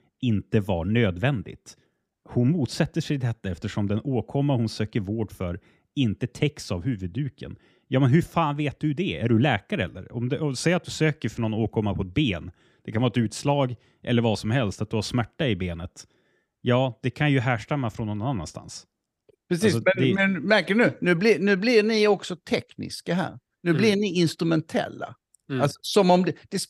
inte var nödvändigt. Hon motsätter sig detta eftersom den åkomma hon söker vård för inte täcks av huvudduken. Ja, men hur fan vet du det? Är du läkare eller? Om det, om, säg att du söker för någon åkomma på ett ben, det kan vara ett utslag eller vad som helst. Att du har smärta i benet. Ja, det kan ju härstamma från någon annanstans. Precis, alltså, men, det... men märker du nu? Nu blir, nu blir ni också tekniska här. Nu mm. blir ni instrumentella. Mm. Alltså, som om det, det